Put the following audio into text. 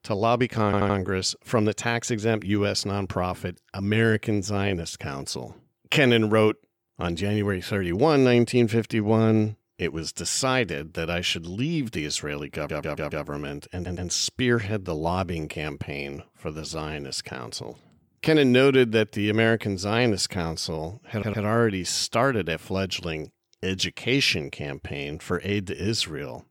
to lobby Congress from the tax exempt U.S. nonprofit American Zionist Council. Kennan wrote on January 31, 1951. It was decided that I should leave the Israeli government and spearhead the lobbying campaign for the Zionist Council. Kennan noted that the American Zionist Council had already started a fledgling education campaign for aid to Israel,